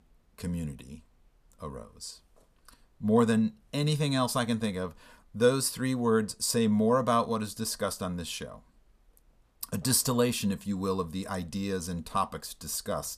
community arose. More than anything else I can think of, those three words say more about what is discussed on this show. A distillation, if you will, of the ideas and topics